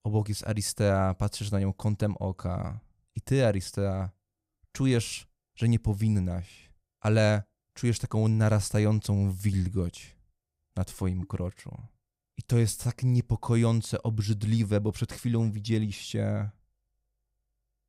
Obok jest Aristea, patrzysz na nią kątem oka, i ty, Aristea, czujesz, że nie powinnaś, ale czujesz taką narastającą wilgoć na twoim kroczu. I to jest tak niepokojące, obrzydliwe, bo przed chwilą widzieliście